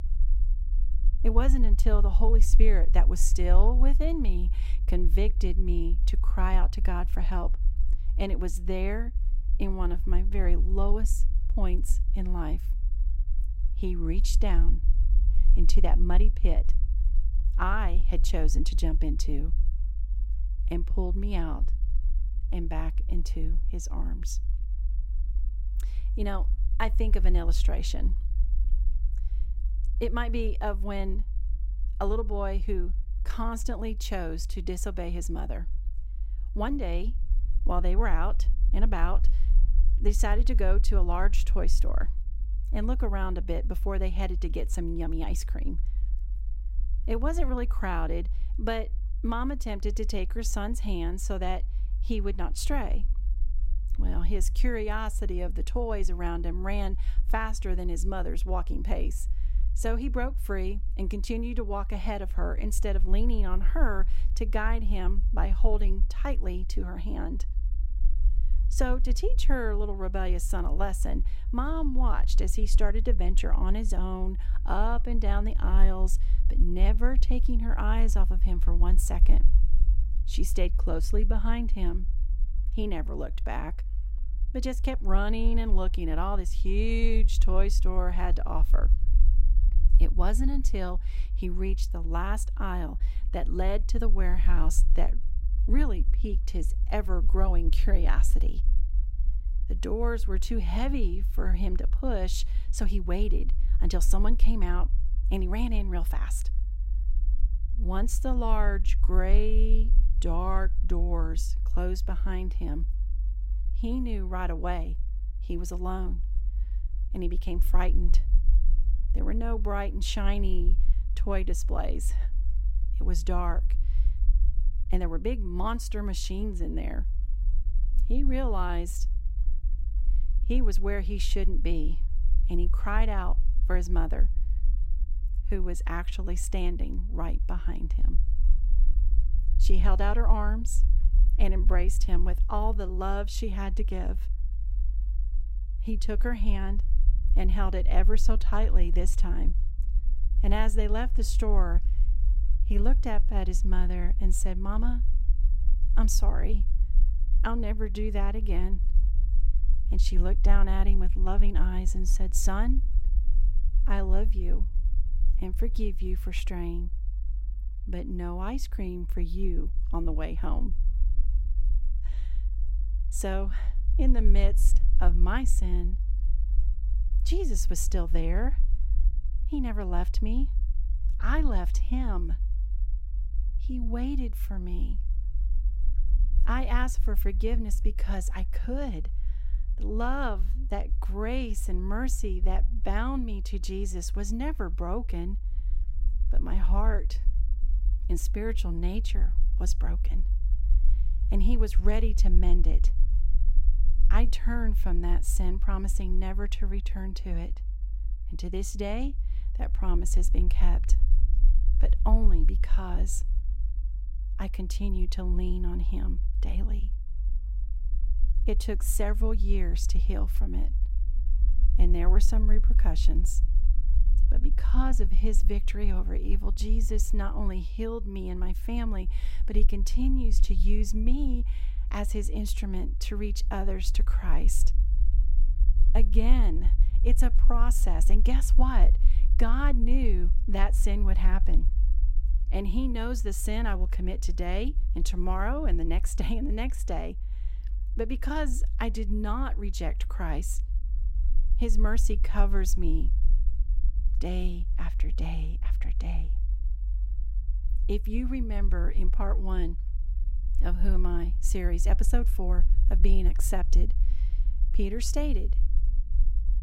It wasn't until the Holy Spirit that was still within me convicted me to cry out to God for help, and it was there in one of my very lowest points in life. He reached down into that muddy pit I had chosen to jump into and pulled me out and back into his arms. You know, I think of an illustration. It might be of when a little boy who constantly chose to disobey his mother. One day, while they were out and about, they decided to go to a large toy store and look around a bit before they headed to get some yummy ice cream. It wasn't really crowded, but mom attempted to take her son's hand so that he would not stray. Well, his curiosity of the toys around him ran faster than his mother's walking pace. So he broke free and continued to walk ahead of her instead of leaning on her to guide him by holding tightly to her hand. So, to teach her little rebellious son a lesson, Mom watched as he started to venture on his own up and down the aisles, but never taking her eyes off of him for one second. She stayed closely behind him. He never looked back. But just kept running and looking at all this huge toy store had to offer. It wasn't until he reached the last aisle that led to the warehouse that really piqued his ever growing curiosity. The doors were too heavy for him to push, so he waited until someone came out and he ran in real fast. Once the large gray, dark doors closed behind him, he knew right away he was alone and he became frightened. There were no bright and shiny toy displays. It was dark and there were big monster machines in there. He realized he was where he shouldn't be and he cried out for his mother, who was actually standing right behind him. She held out her arms and embraced him with all the love she had to give he took her hand and held it ever so tightly this time and as they left the store he looked up at his mother and said mama i'm sorry i'll never do that again and she looked down at him with loving eyes and said son i love you and forgive you for straying but no ice cream for you on the way home so, in the midst of my sin, Jesus was still there. He never left me. I left him. He waited for me. I asked for forgiveness because I could. The love, that grace and mercy that bound me to Jesus was never broken, but my heart and spiritual nature was broken, and he was ready to mend it i turned from that sin promising never to return to it and to this day that promise has been kept but only because i continue to lean on him daily it took several years to heal from it and there were some repercussions but because of his victory over evil jesus not only healed me and my family but he continues to use me as his instrument to reach others to Christ. Again, it's a process. And guess what? God knew that sin would happen. And he knows the sin I will commit today and tomorrow and the next day and the next day. But because I did not reject Christ, his mercy covers me day after day after day. If you remember in part one, of Whom I Series, Episode 4 of Being Accepted, Peter stated,